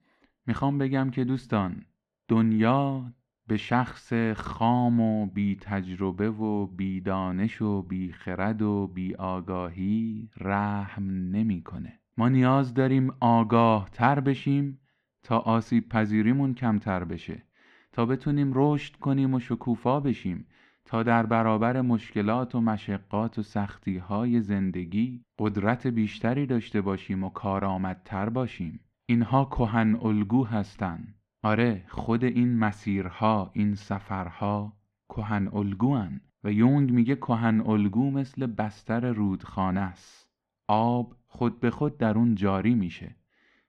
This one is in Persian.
میخوام بگم که دوستان دنیا به شخص خام و بی تجربه و بی دانش و بی خرد و بی آگاهی رحم نمیکنه. ما نیاز داریم آگاه تر بشیم تا آسیب پذیریمون کمتر بشه تا بتونیم رشد کنیم و شکوفا بشیم تا در برابر مشکلات و مشقات و سختی زندگی قدرت بیشتری داشته باشیم و کارآمدتر باشیم اینها كهن الگو هستند آره خود این مسیرها این سفرها کهن و یونگ میگه کهن الگو مثل بستر رودخانه است آب خود به خود در اون جاری میشه